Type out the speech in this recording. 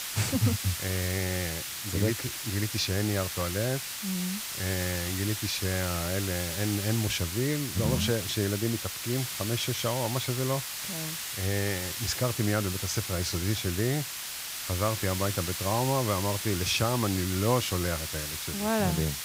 גיליתי שאין נייר טואלט, גיליתי שאין מושבים, זה אומר שילדים מתאפקים חמש, שש שעות, מה שזה לא. כן. נזכרתי מיד בבית הספר היסודי שלי, חזרתי הביתה בטראומה ואמרתי, לשם אני לא שולח את הילד שלי. וואלה. מדהים.